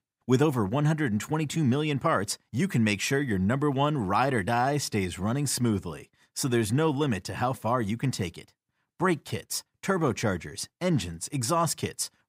With over 122 million parts, you can make sure your number one ride or die stays running smoothly, so there's no limit to how far you can take it. Brake kits, turbochargers, engines, exhaust kits,